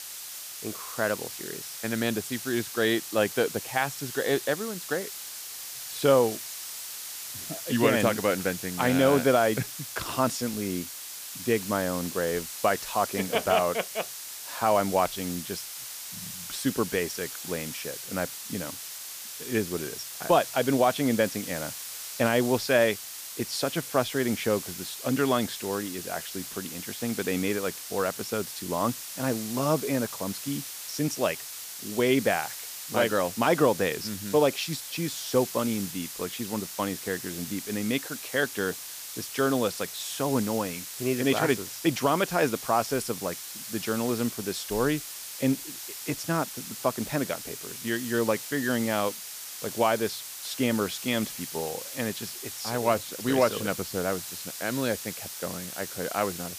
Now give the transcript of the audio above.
incredible series, and Amanda Seyfried is great. Like the the cast is great; everyone's great. So, uh, you again, want to talk about inventing? I that. know that I constantly dig my own grave by talking about how I'm watching just super basic, lame shit, and I, you know, it is what it is. But I've been watching Inventing Anna, and I will say. It's such a frustrating show because the underlying story is actually pretty interesting, but they made it like four episodes too long. And I love Anna Klumsky since like way back, my like, girl, my girl days. Mm-hmm. but like she's she's so funny in Veep, like she's one of the funniest characters in veep. And they make her character this journalist like so annoying. He needs and they his try glasses. to they dramatize the process of like the journalism for this story. and it's not the, the fucking Pentagon papers. you're You're like figuring out, like, why this scammer scammed people. And it just, it's. So I watched, we watched an episode. I was just, not, Emily, I think, kept going. I could, I was not a